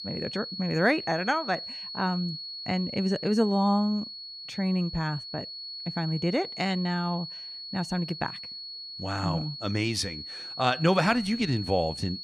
Maybe they're jerk, maybe they're right. I don't know. But um, and it was it was a long training path, but I finally did it. And now now it's time to get back. Wow, uh-huh. amazing, uh, Nova. How did you get involved in,